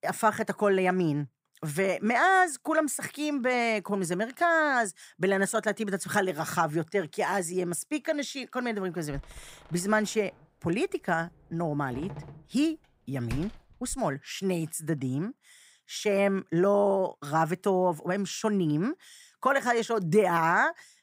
הפך את הכל לימין. ומאז כולם משחקים בכל לזה מרכז, בלנסות להתאים את עצמך לרחב יותר, כי אז יהיה מספיק אנשים, כל מיני דברים כאלה בזמן שפוליטיקה נורמלית היא ימין ושמאל, שני צדדים, שהם לא רע וטוב, או הם שונים, כל אחד יש לו